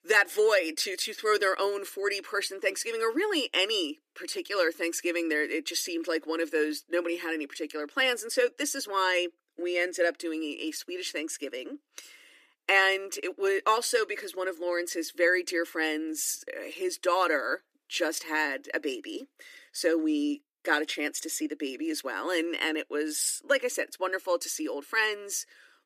that void, to, to throw their own 40 person Thanksgiving or really any particular Thanksgiving there. It just seemed like one of those, nobody had any particular plans. And so this is why we ended up doing a Swedish Thanksgiving. And it was also because one of Lawrence's very dear friends, his daughter, just had a baby, so we got a chance to see the baby as well. And and it was like I said, it's wonderful to see old friends.